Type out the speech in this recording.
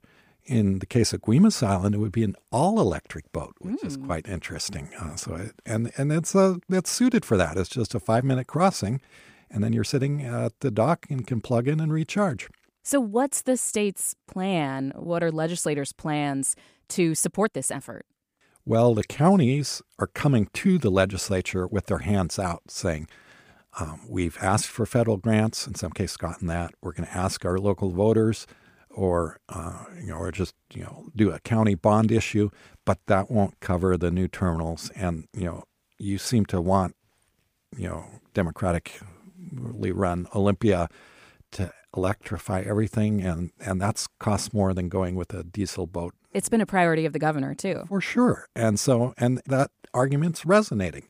In the case of Guimas Island, it would be an all electric boat, which mm. is quite interesting. Uh, so it, and and it's, a, it's suited for that. It's just a five minute crossing, and then you're sitting at the dock and can plug in and recharge. So, what's the state's plan? What are legislators' plans to support this effort? Well, the counties are coming to the legislature with their hands out, saying um, we've asked for federal grants. In some cases, gotten that. We're going to ask our local voters, or uh, you know, or just you know, do a county bond issue. But that won't cover the new terminals. And you know, you seem to want you know, democratically run Olympia to electrify everything, and and that costs more than going with a diesel boat. It's been a priority of the governor too, for sure, and so and that argument's resonating